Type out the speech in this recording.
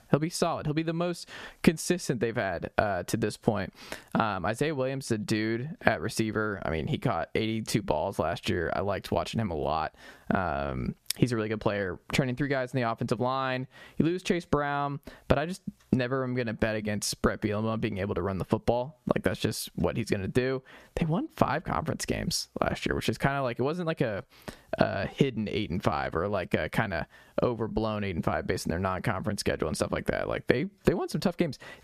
He'll be solid. He'll be the most consistent they've had uh, to this point. Um, Isaiah Williams, the dude at receiver, I mean, he caught eighty-two balls last year. I liked watching him a lot. Um, he's a really good player. Turning three guys in the offensive line. You lose Chase Brown, but I just. Never, I'm going to bet against Brett not being able to run the football. Like, that's just what he's going to do. They won five conference games last year, which is kind of like it wasn't like a, a hidden eight and five or like a kind of overblown eight and five based on their non conference schedule and stuff like that. Like, they, they won some tough games.